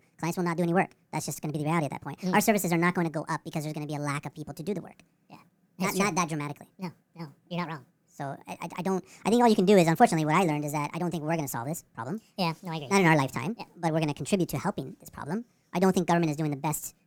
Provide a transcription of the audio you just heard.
Clients will not do any work. That's just going to be the reality at that point. Mm-hmm. Our services are not going to go up because there's going to be a lack of people to do the work. Yeah. Not, not that dramatically. No, no, you're not wrong. So I, I, I don't, I think all you can do is, unfortunately, what I learned is that I don't think we're going to solve this problem. Yeah, no, I agree. Not in our lifetime, yeah. but we're going to contribute to helping this problem. I don't think government is doing the best